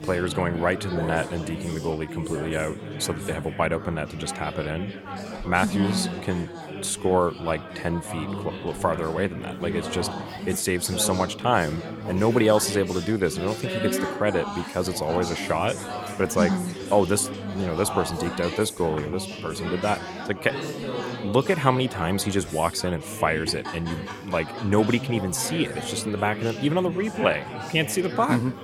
players going right to the net and deking the goalie completely out so that they have a wide open net to just tap it in. Matthews mm-hmm. can. Score like ten feet clo- farther away than that. Like it's just, it saves him so much time, and nobody else is able to do this. And I don't think he gets the credit because it's always a shot. But it's like, mm-hmm. oh, this, you know, this person deked out this goalie, or this person did that. It's like, look at how many times he just walks in and fires it, and you like nobody can even see it. It's just in the back of the even on the replay, you can't see the puck. Mm-hmm.